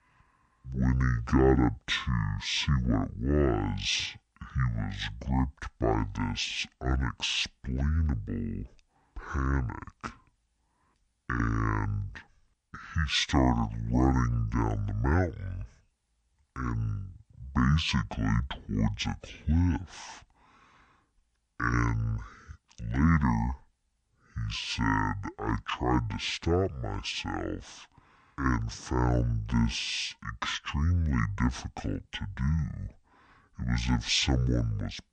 When he got up to see what it was, he was gripped by this unexplainable panic and he started running down the mountain and basically towards a cliff. And he, later, he said I tried to stop myself and found this extremely difficult to do. It was as if someone was